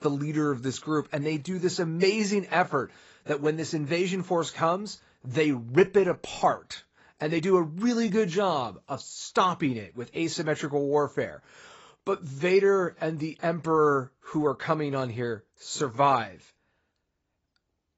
leader of this group and they do this amazing effort that when this invasion force comes, they rip it apart and they do a really good job of stopping it with asymmetrical warfare. But Vader and the emperor who are coming on here survive